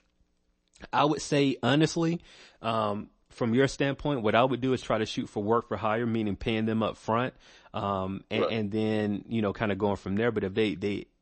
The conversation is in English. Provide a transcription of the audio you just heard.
I would say, honestly, um, from your standpoint, what I would do is try to shoot for work for hire, meaning paying them up front um, and, right. and then, you know, kind of going from there. But if they, they,